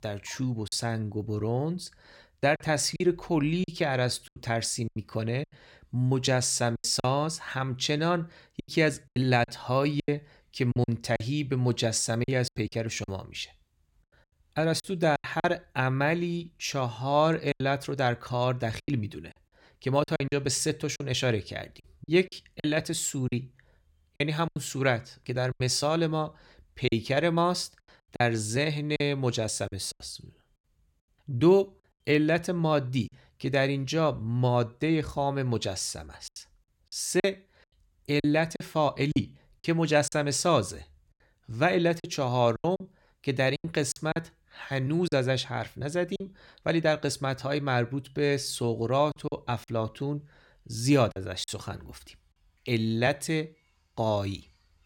در چوب و سنگ و برونز در تصویر کلی که عرستو ترسیم میکنه مجسم ساز همچنان یکی از علتهایی که منتهی به مجسمه از پیکر شما میشه عرستو در هر عملی چهار علت رو در کار دخیل میدونه که ما تا اینجا به سه تاشون اشاره کردیم یک علت سوری یعنی همون صورت که در مثال ما پیکر ماست در ذهن مجسم ساز دو علت مادی که در اینجا ماده خام مجسم است سه علت فائلی که مجسم سازه و علت چهارم که در این قسمت هنوز ازش حرف نزدیم ولی در قسمتهای مربوط به سقرات و افلاتون زیاد ازش سخن گفتیم علت قایی